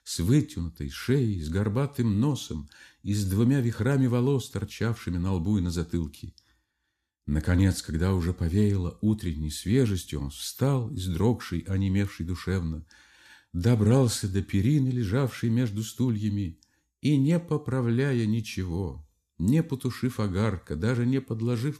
с вытянутой шеей, с горбатым носом и с двумя вихрами волос, торчавшими на лбу и на затылке. Наконец, когда уже повеяло утренней свежестью, он встал, издрогший, а не душевно, добрался до перины, лежавшей между стульями, и, не поправляя ничего, не потушив огарка, даже не подложив